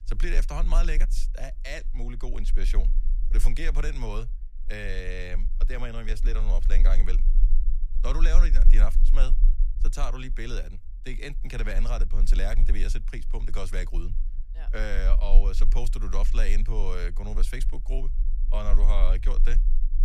så bliver det efterhånden meget lækkert. Der er alt muligt god inspiration. Og det fungerer på den måde. Æh, og der må jeg indrømme, at jeg nogle en gang imellem. Når du laver din, din aftensmad, så tager du lige billedet af den. Det, enten kan det være anrettet på en tallerken, det vil jeg sætte pris på, men det kan også være i gryden. Ja. Øh, og så poster du et opslag ind på øh, Gronovas Facebook-gruppe, og når du har gjort det,